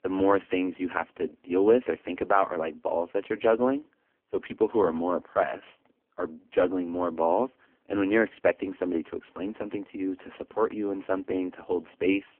more things you have to deal with or think about are like balls that you're juggling. So people who are more oppressed are juggling more balls. And when you're expecting somebody to explain something to you, to support you in something, to hold space